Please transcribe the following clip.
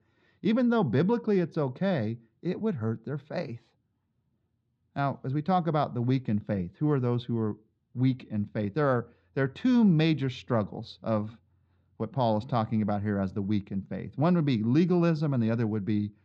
even though biblically it's okay, it would hurt their faith. Now, as we talk about the weak in faith, who are those who are weak in faith? There are there are two major struggles of what Paul is talking about here as the weak in faith. One would be legalism, and the other would be